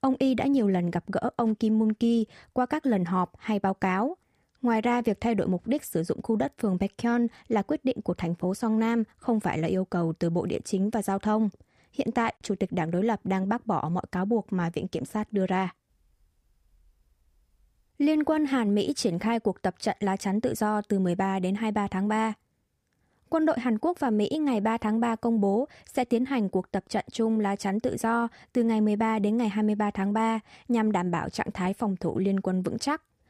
ông Y đã nhiều lần gặp gỡ ông Kim Moon Ki qua các lần họp hay báo cáo. Ngoài ra, việc thay đổi mục đích sử dụng khu đất phường Bạch là quyết định của thành phố Song Nam, không phải là yêu cầu từ Bộ Địa chính và Giao thông. Hiện tại, Chủ tịch Đảng đối lập đang bác bỏ mọi cáo buộc mà Viện Kiểm sát đưa ra. Liên quân Hàn Mỹ triển khai cuộc tập trận lá chắn tự do từ 13 đến 23 tháng 3. Quân đội Hàn Quốc và Mỹ ngày 3 tháng 3 công bố sẽ tiến hành cuộc tập trận chung lá chắn tự do từ ngày 13 đến ngày 23 tháng 3 nhằm đảm bảo trạng thái phòng thủ liên quân vững chắc.